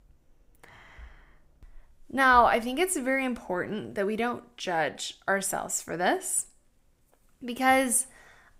Now, I think it's very important that we don't judge ourselves for this because.